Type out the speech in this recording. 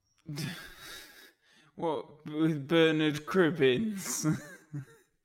What with Bernard Cribbins?